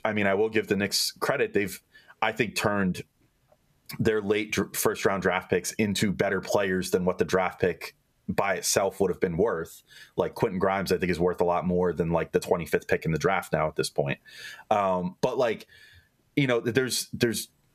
I mean, I will give the Knicks credit—they've I think turned their late first round draft picks into better players than what the draft pick by itself would have been worth. Like Quentin Grimes, I think is worth a lot more than like the 25th pick in the draft now at this point. Um, but like, you know, there's there's